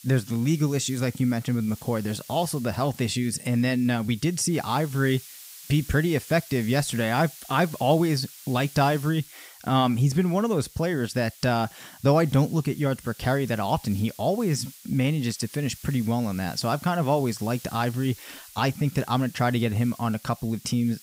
there's the legal issues, like you mentioned with McCoy. There's also the health issues. And then uh, we did see Ivory be pretty effective yesterday. I've, I've always liked Ivory. Um, he's been one of those players that, uh, though I don't look at yards per carry that often, he always manages to finish pretty well on that. So I've kind of always liked Ivory. I think that I'm going to try to get him on a couple of teams